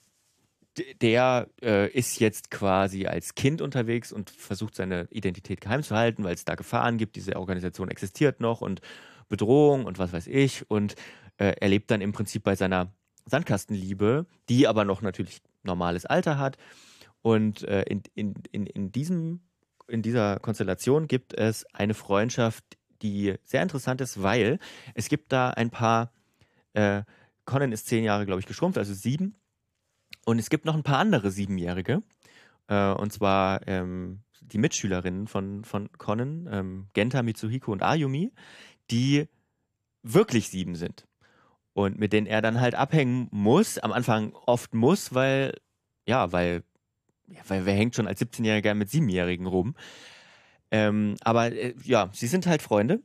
der äh, ist jetzt quasi als Kind unterwegs und versucht seine Identität geheim zu halten, weil es da Gefahren gibt, diese Organisation existiert noch und Bedrohung und was weiß ich. Und äh, er lebt dann im Prinzip bei seiner Sandkastenliebe, die aber noch natürlich normales Alter hat. Und äh, in, in, in, diesem, in dieser Konstellation gibt es eine Freundschaft, die sehr interessant ist, weil es gibt da ein paar, äh, Conan ist zehn Jahre, glaube ich, geschrumpft, also sieben, und es gibt noch ein paar andere Siebenjährige, äh, und zwar ähm, die Mitschülerinnen von, von Connen, ähm, Genta, Mitsuhiko und Ayumi, die wirklich sieben sind. Und mit denen er dann halt abhängen muss, am Anfang oft muss, weil, ja, weil. Weil ja, wer hängt schon als 17-Jähriger mit 7-Jährigen rum? Ähm, aber äh, ja, sie sind halt Freunde